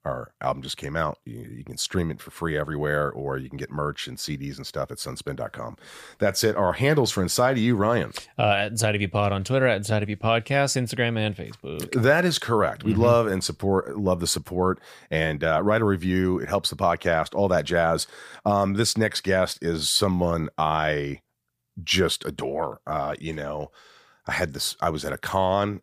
Our album just came out. You, you can stream it for free everywhere, or you can get merch and CDs and stuff at sunspin.com. That's it. Our handles for Inside of You, Ryan. Uh, at Inside of You Pod on Twitter, At Inside of You Podcast, Instagram, and Facebook. That is correct. We mm-hmm. love and support, love the support, and uh, write a review. It helps the podcast, all that jazz. Um, This next guest is someone I just adore. Uh, You know, I had this, I was at a con